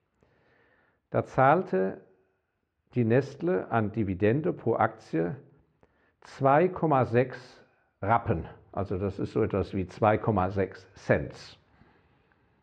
da zahlte die Nestle an Dividende pro Aktie 2,6 Rappen. Also das ist so etwas wie 2,6 Cent.